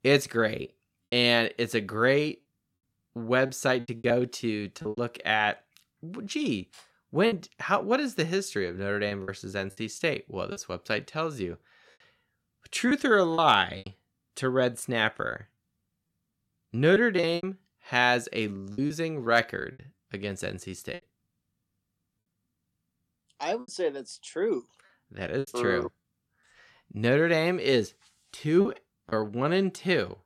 It's great, and it's a great. Website to go to to look at gee, when how what is the history of Notre Dame versus NC State? Well, this website tells you truth or a lie to Red Snapper, Notre Dame has a losing record against NC State. I would say that's true, that is true. Oh. Notre Dame is two or one and two,